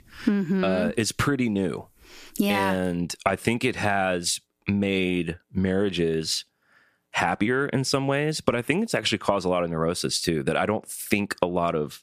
mm-hmm. uh, is pretty new. Yeah, and I think it has made marriages happier in some ways but I think it's actually caused a lot of neurosis too that I don't think a lot of